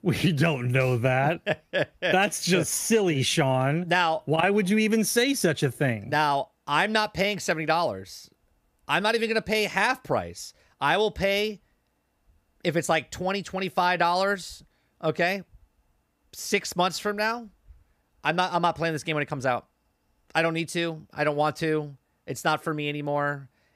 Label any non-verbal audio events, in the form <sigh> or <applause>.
we don't know that <laughs> that's just silly sean now why would you even say such a thing now i'm not paying $70 i'm not even gonna pay half price i will pay if it's like $20 $25 okay six months from now i'm not i'm not playing this game when it comes out i don't need to i don't want to it's not for me anymore